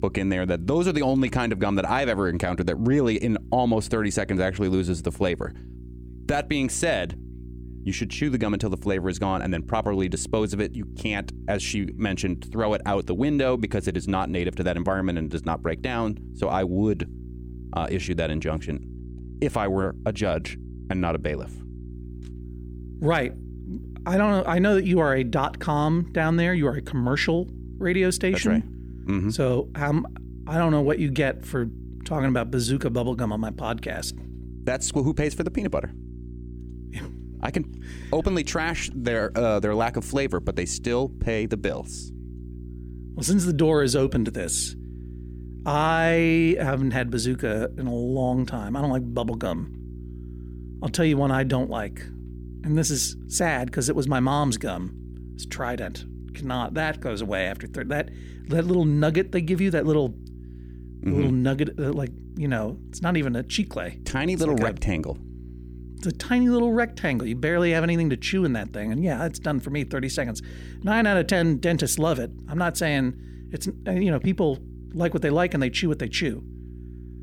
in there that those are the only kind of gum that I've ever encountered that really, in almost thirty seconds, actually loses the flavor. That being said, you should chew the gum until the flavor is gone and then properly dispose of it. You can't, as she mentioned, throw it out the window because it is not native to that environment and does not break down. So I would uh, issue that injunction if I were a judge and not a bailiff, right. I don't know I know that you are a dot com down there. you are a commercial radio station, That's right mm-hmm. so um, I don't know what you get for talking about bazooka Bubblegum on my podcast. That's who pays for the peanut butter? I can openly trash their uh, their lack of flavor, but they still pay the bills well, since the door is open to this, I haven't had bazooka in a long time. I don't like bubblegum. I'll tell you one I don't like. And this is sad because it was my mom's gum. It's trident. Cannot, that goes away after thir- that That little nugget they give you, that little, mm-hmm. little nugget, uh, like, you know, it's not even a cheek clay. Tiny it's little like rectangle. A, it's a tiny little rectangle. You barely have anything to chew in that thing. And yeah, it's done for me 30 seconds. Nine out of 10 dentists love it. I'm not saying it's, you know, people like what they like and they chew what they chew.